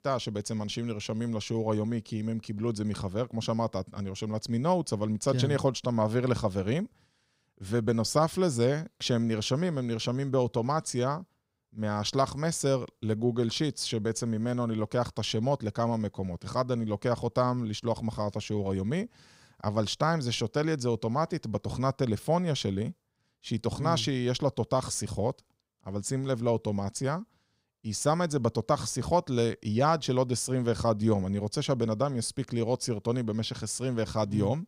שבעצם אנשים נרשמים לשיעור היומי, כי אם הם קיבלו את זה מחבר, כמו שאמרת, אני רושם לעצמי נוטס, אבל מצד yeah. שני יכול להיות שאתה מעביר לחברים. ובנוסף לזה, כשהם נרשמים, הם נרשמים באוטומציה מהשלח מסר לגוגל שיטס, שבעצם ממנו אני לוקח את השמות לכמה מקומות. אחד, אני לוקח אותם לשלוח מחר את השיעור היומי, אבל שתיים, זה שותה לי את זה אוטומטית בתוכנת טלפוניה שלי, שהיא תוכנה mm. שיש לה תותח שיחות, אבל שים לב לאוטומציה, היא שמה את זה בתותח שיחות ליעד של עוד 21 יום. אני רוצה שהבן אדם יספיק לראות סרטונים במשך 21 mm. יום,